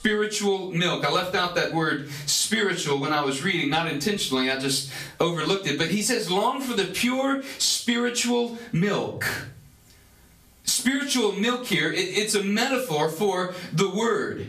milk i left out that word spiritual when i was reading not intentionally i just Overlooked it, but he says, Long for the pure spiritual milk. Spiritual milk here, it's a metaphor for the word.